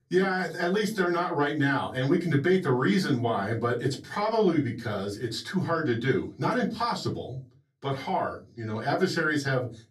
Yeah, at, at least they're not right now. And we can debate the reason why, but it's probably because it's too hard to do. Not impossible, but hard. You know, adversaries have